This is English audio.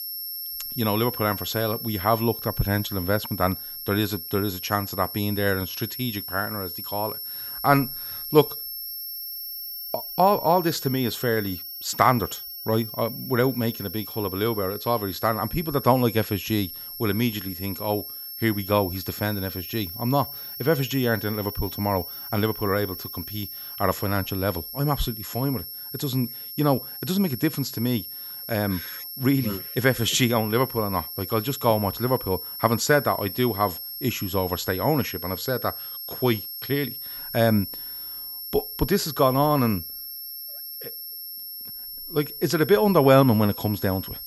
you know, Liverpool and for sale. We have looked at potential investment and there is a there is a chance of that being there and strategic partner as they call it. And look, all, all this to me is fairly standard. Right? Uh, without making a big hullabaloo, where it's already standard. And people that don't like FSG will immediately think, "Oh, here we go. He's defending FSG." I'm not. If FSG aren't in Liverpool tomorrow, and Liverpool are able to compete at a financial level, I'm absolutely fine with it. It doesn't, you know, it doesn't make a difference to me, um, really. If FSG own Liverpool or not, like I'll just go and watch Liverpool. Having said that I do have issues over state ownership, and I've said that quite clearly. Um, but but this has gone on and. Like, is it a bit underwhelming when it comes down to it?